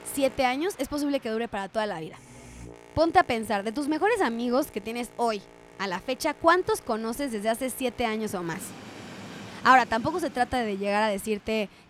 siete años, es posible que dure para toda la vida. Ponte a pensar, de tus mejores amigos que tienes hoy, a la fecha, ¿cuántos conoces desde hace siete años o más? Ahora, tampoco se trata de llegar a decirte